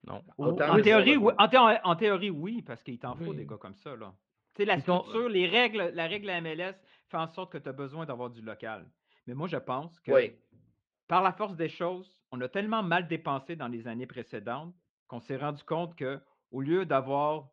Non. En, en, théorie, de... oui, en, en théorie, oui, parce qu'il t'en oui. faut des gars comme ça. Là. La structure, donc, les règles, oui. la règle MLS fait en sorte que tu as besoin d'avoir du local. Mais moi, je pense que oui. par la force des choses, on a tellement mal dépensé dans les années précédentes qu'on s'est rendu compte qu'au lieu d'avoir